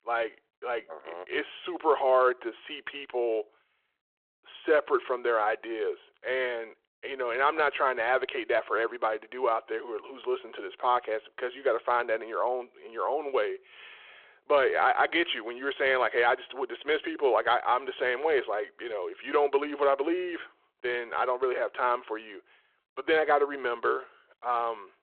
like like mm-hmm. it's super hard to see people separate from their ideas, and you know, and I'm not trying to advocate that for everybody to do out there who are, who's listening to this podcast because you got to find that in your own in your own way. But I, I get you when you were saying like, hey, I just would dismiss people like I, I'm the same way. It's like you know, if you don't believe what I believe, then I don't really have time for you. But then I got to remember um,